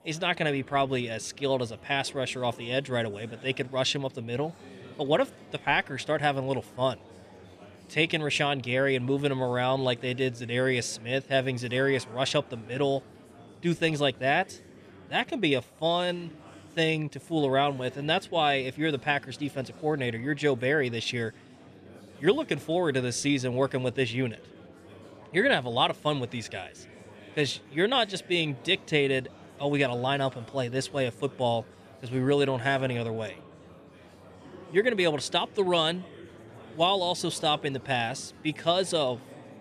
he's not going to be probably as skilled as a pass rusher off the edge right away but they could rush him up the middle but what if the packers start having a little fun taking Rashawn gary and moving him around like they did zadarius smith having zadarius rush up the middle do things like that that can be a fun thing to fool around with and that's why if you're the packers defensive coordinator you're joe barry this year you're looking forward to this season working with this unit. You're going to have a lot of fun with these guys because you're not just being dictated, oh, we got to line up and play this way of football because we really don't have any other way. You're going to be able to stop the run while also stopping the pass because of